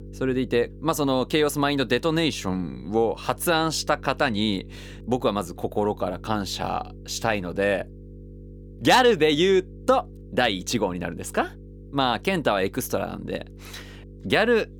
それでいてまあそのケイオスマインドデトネーションを発案した方に僕はまず心から感謝したいのでギャルでで言うと第1号になるんですかまあ健太はエクストラなんで「ギャル